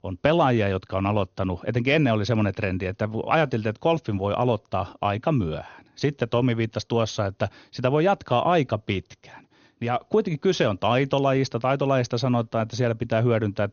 on pelaajia, jotka on aloittanut, etenkin ennen oli semmoinen trendi, että ajateltiin, että golfin voi aloittaa aika myöhään. Sitten Tomi viittasi tuossa, että sitä voi jatkaa aika pitkään. Ja kuitenkin kyse on taitolajista. Taitolajista sanotaan, että siellä pitää hyödyntää